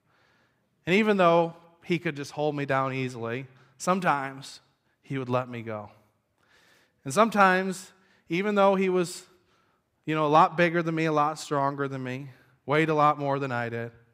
And even though he could just hold me down easily, sometimes he would let me go. And sometimes, even though he was, you know, a lot bigger than me, a lot stronger than me, weighed a lot more than I did.